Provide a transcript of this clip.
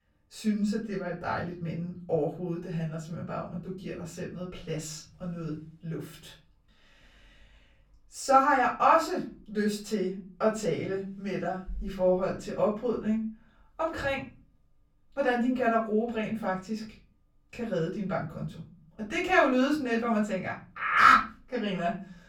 synes, at det var et dejligt minde overhovedet. Det handler simpelthen bare om, at du giver dig selv noget plads og noget luft. Så har jeg også lyst til at tale med dig i forhold til oprydning omkring hvordan din kæderobrebræn faktisk kan redde din bankkonto, og det kan jo lyde sådan lidt, hvor man tænker, ah, Karina.